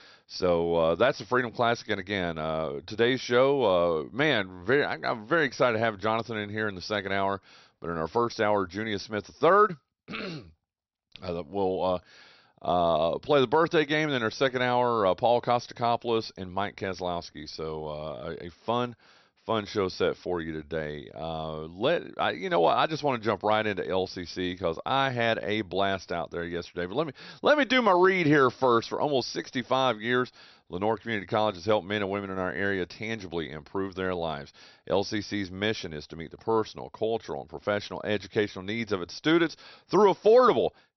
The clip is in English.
So uh, that's the Freedom Classic. And again, uh, today's show, uh, man, very, I'm very excited to have Jonathan in here in the second hour. But in our first hour, Junior Smith III will uh, uh, play the birthday game. Then our second hour, uh, Paul Costacopoulos and Mike Kaslowski. So uh, a fun. Fun show set for you today. Uh, let I, you know what I just want to jump right into LCC because I had a blast out there yesterday. But let me let me do my read here first. For almost sixty-five years, Lenore Community College has helped men and women in our area tangibly improve their lives. LCC's mission is to meet the personal, cultural, and professional educational needs of its students through affordable,